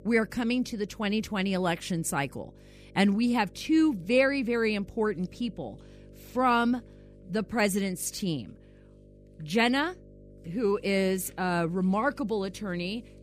We are coming to the 2020 election cycle. And we have two very, very important people from the president's team Jenna, who is a remarkable attorney,